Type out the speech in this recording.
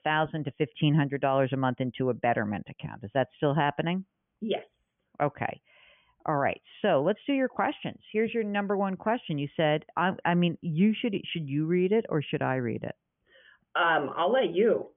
thousand to fifteen hundred dollars a month into a betterment account is that still happening yes okay all right so let's do your questions here's your number one question you said I, I mean you should should you read it or should i read it um i'll let you